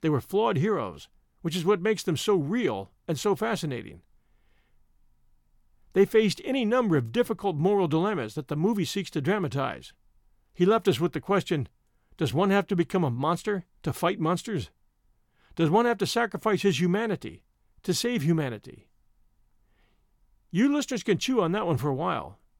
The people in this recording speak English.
they were flawed heroes, which is what makes them so real and so fascinating. They faced any number of difficult moral dilemmas that the movie seeks to dramatize. He left us with the question. Does one have to become a monster to fight monsters? Does one have to sacrifice his humanity to save humanity? You listeners can chew on that one for a while.